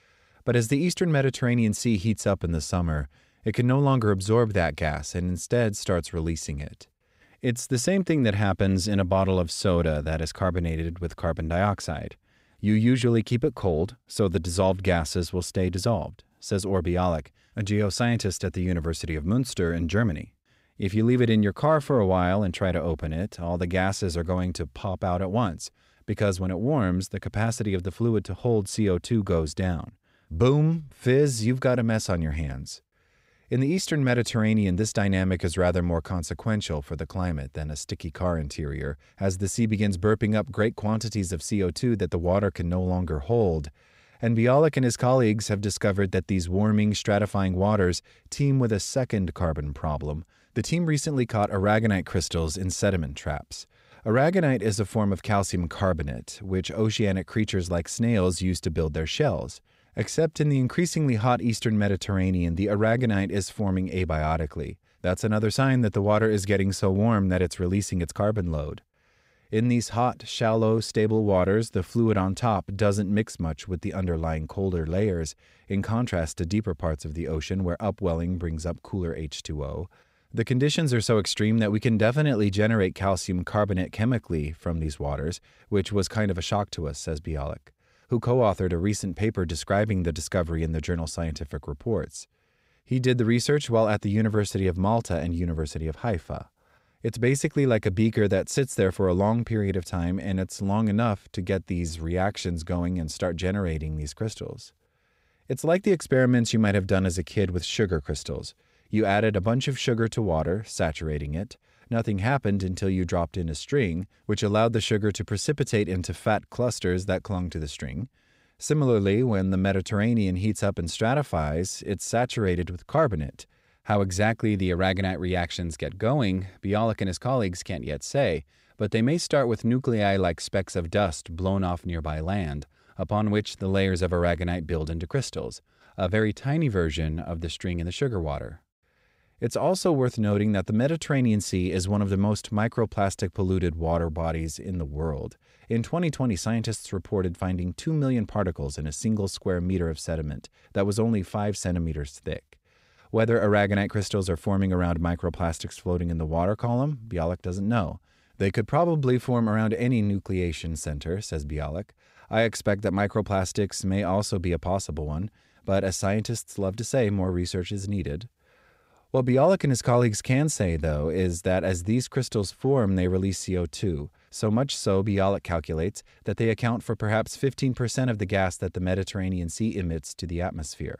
But as the eastern Mediterranean Sea heats up in the summer, it can no longer absorb that gas and instead starts releasing it. It's the same thing that happens in a bottle of soda that is carbonated with carbon dioxide. You usually keep it cold, so the dissolved gases will stay dissolved," says Orbiolik, a geoscientist at the University of Munster in Germany. "If you leave it in your car for a while and try to open it, all the gases are going to pop out at once, because when it warms, the capacity of the fluid to hold CO2 goes down. "Boom, fizz, you've got a mess on your hands. In the eastern Mediterranean, this dynamic is rather more consequential for the climate than a sticky car interior, as the sea begins burping up great quantities of CO2 that the water can no longer hold. And Bialik and his colleagues have discovered that these warming, stratifying waters teem with a second carbon problem. The team recently caught aragonite crystals in sediment traps. Aragonite is a form of calcium carbonate, which oceanic creatures like snails use to build their shells. Except in the increasingly hot eastern Mediterranean, the aragonite is forming abiotically. That's another sign that the water is getting so warm that it's releasing its carbon load. In these hot, shallow, stable waters, the fluid on top doesn't mix much with the underlying colder layers, in contrast to deeper parts of the ocean where upwelling brings up cooler H2O. The conditions are so extreme that we can definitely generate calcium carbonate chemically from these waters, which was kind of a shock to us, says Bialik. Who co authored a recent paper describing the discovery in the journal Scientific Reports? He did the research while at the University of Malta and University of Haifa. It's basically like a beaker that sits there for a long period of time, and it's long enough to get these reactions going and start generating these crystals. It's like the experiments you might have done as a kid with sugar crystals. You added a bunch of sugar to water, saturating it. Nothing happened until you dropped in a string, which allowed the sugar to precipitate into fat clusters that clung to the string. Similarly, when the Mediterranean heats up and stratifies, it's saturated with carbonate. How exactly the aragonite reactions get going, Bialik and his colleagues can't yet say, but they may start with nuclei like specks of dust blown off nearby land, upon which the layers of aragonite build into crystals, a very tiny version of the string in the sugar water. It's also worth noting that the Mediterranean Sea is one of the most microplastic polluted water bodies in the world. In 2020, scientists reported finding 2 million particles in a single square meter of sediment that was only 5 centimeters thick. Whether aragonite crystals are forming around microplastics floating in the water column, Bialik doesn't know. They could probably form around any nucleation center, says Bialik. I expect that microplastics may also be a possible one, but as scientists love to say, more research is needed. What Bialik and his colleagues can say, though, is that as these crystals form, they release CO2, so much so, Bialik calculates, that they account for perhaps 15% of the gas that the Mediterranean Sea emits to the